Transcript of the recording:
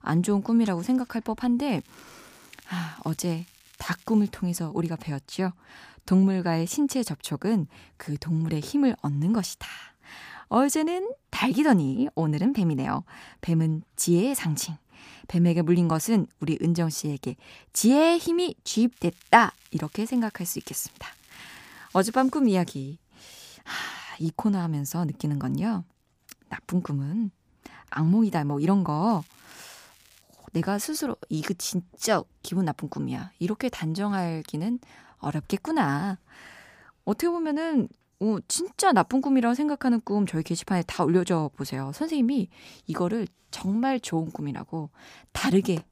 안 좋은 꿈이라고 생각할 법한데, 아, 어제, 다 꿈을 통해서 우리가 배웠지요. 동물과의 신체 접촉은 그 동물의 힘을 얻는 것이다. 어제는 달기더니 오늘은 뱀이네요. 뱀은 지혜의 상징. 뱀에게 물린 것은 우리 은정씨에게 지혜의 힘이 주입됐다. 이렇게 생각할 수 있겠습니다. 어젯밤 꿈 이야기. 아, 이 코너 하면서 느끼는 건요. 나쁜 꿈은 악몽이다. 뭐 이런 거. 내가 스스로 이거 진짜 기분 나쁜 꿈이야 이렇게 단정하기는 어렵겠구나 어떻게 보면은 오, 진짜 나쁜 꿈이라고 생각하는 꿈 저희 게시판에 다 올려줘 보세요 선생님이 이거를 정말 좋은 꿈이라고 다르게